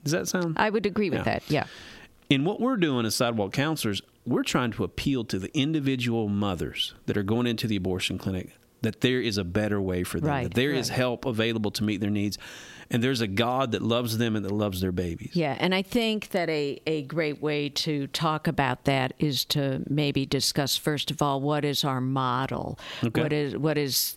does that sound i would agree yeah. with that yeah In what we're doing as sidewalk counselors we're trying to appeal to the individual mothers that are going into the abortion clinic that there is a better way for them right, that there right. is help available to meet their needs and there's a God that loves them and that loves their babies. Yeah. And I think that a, a great way to talk about that is to maybe discuss, first of all, what is our model? Okay. What, is, what is